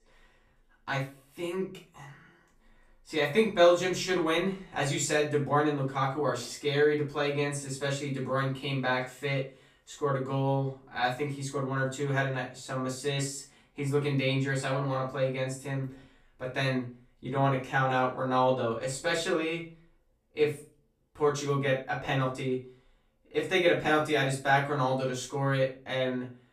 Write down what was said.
I think. See, I think Belgium should win. As you said, De Bruyne and Lukaku are scary to play against. Especially De Bruyne came back fit, scored a goal. I think he scored one or two. Had an, some assists. He's looking dangerous. I wouldn't want to play against him. But then you don't want to count out Ronaldo, especially if portugal get a penalty if they get a penalty i just back ronaldo to score it and